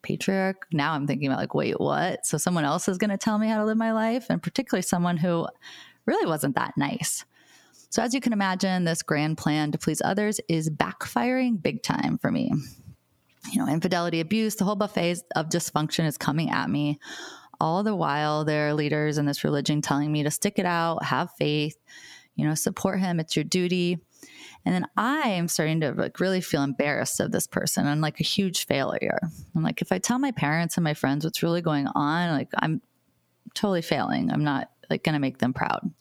patriarch now i'm thinking about like wait what so someone else is going to tell me how to live my life and particularly someone who really wasn't that nice so as you can imagine this grand plan to please others is backfiring big time for me you know infidelity abuse the whole buffet of dysfunction is coming at me all the while there are leaders in this religion telling me to stick it out have faith you know support him it's your duty and then I am starting to like really feel embarrassed of this person. I'm like a huge failure. I'm like, if I tell my parents and my friends what's really going on, like I'm totally failing. I'm not like gonna make them proud.